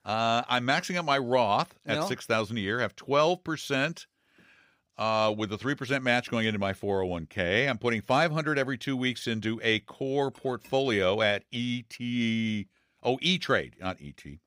I'm maxing out my Roth at no. 6000 a year. I have 12% uh, with the 3% match going into my 401k. I'm putting 500 every 2 weeks into a core portfolio at et. Oh, e Trade, not ET.